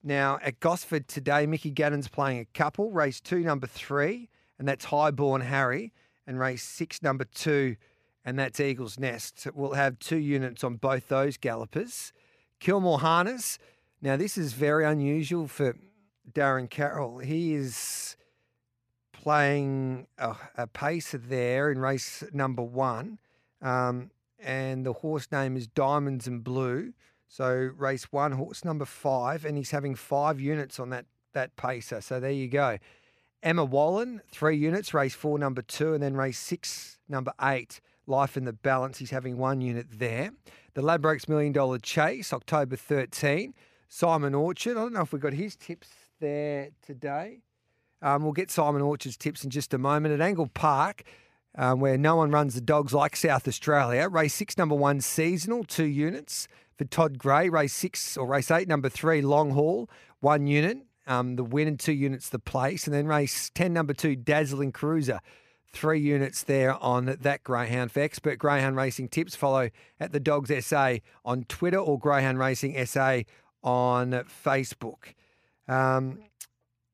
Now at Gosford today, Mickey Gannon's playing a couple, race two, number three. And that's Highborn Harry. And race six, number two. And that's Eagles Nest. So we'll have two units on both those gallopers. Kilmore Harness. Now this is very unusual for Darren Carroll. He is playing a, a pacer there in race number one, um, and the horse name is Diamonds and Blue. So race one, horse number five, and he's having five units on that, that pacer. So there you go. Emma Wallen, three units, race four, number two, and then race six, number eight. Life in the Balance, he's having one unit there. The Ladbrokes Million Dollar Chase, October thirteen simon orchard, i don't know if we've got his tips there today. Um, we'll get simon orchard's tips in just a moment. at angle park, um, where no one runs the dogs like south australia, race six, number one, seasonal two units, for todd grey, race six, or race eight, number three, long haul, one unit, um, the win and two units the place, and then race ten, number two, dazzling cruiser, three units there on that greyhound for expert greyhound racing tips follow at the dogs sa on twitter or greyhound racing sa. On Facebook. Um,